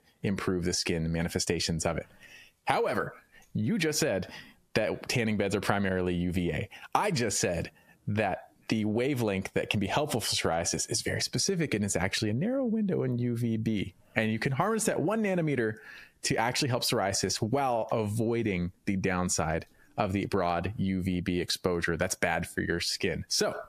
improve the skin manifestations of it however you just said that tanning beds are primarily UVA. I just said that the wavelength that can be helpful for psoriasis is very specific and it's actually a narrow window in UVB. And you can harness that 1 nanometer to actually help psoriasis while avoiding the downside of the broad UVB exposure that's bad for your skin. So,